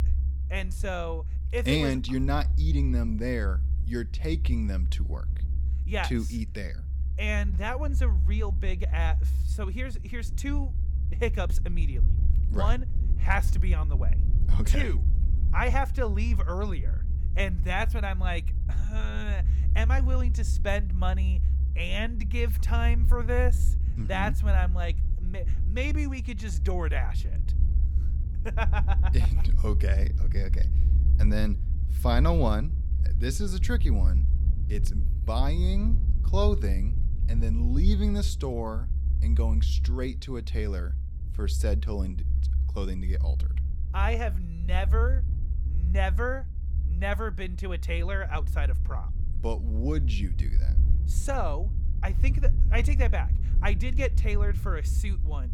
And so if it and was, you're not eating them there, you're taking them to work. Yes. To eat there. And that one's a real big F. A- so here's here's two. Hiccups immediately. One right. has to be on the way. Okay. Two, I have to leave earlier. And that's when I'm like, uh, Am I willing to spend money and give time for this? Mm-hmm. That's when I'm like, Maybe we could just DoorDash it. okay. Okay. Okay. And then, final one this is a tricky one it's buying clothing and then leaving the store and going straight to a tailor. For said clothing to get altered. I have never, never, never been to a tailor outside of prom. But would you do that? So I think that I take that back. I did get tailored for a suit